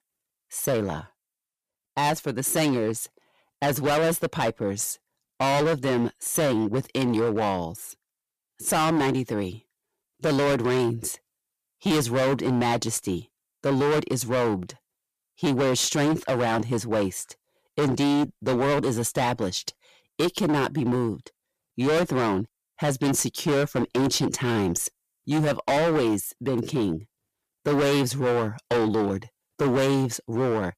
Selah. As for the singers, as well as the pipers, all of them sing within your walls. Psalm 93 The Lord reigns. He is robed in majesty. The Lord is robed. He wears strength around his waist. Indeed, the world is established. It cannot be moved. Your throne has been secure from ancient times. You have always been king. The waves roar, O Lord. The waves roar.